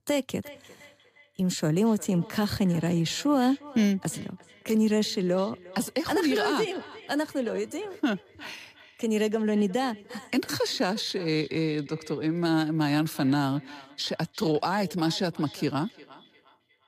אם שואלים אותי אם ככה נראה ישועה, mm. אז לא. כנראה שלא. אז איך הוא נראה? אנחנו לא יודעים. כנראה גם לא נדע. אין חשש, אה, אה, דוקטור עימה מעיין פנר, שאת רואה את מה שאת מכירה?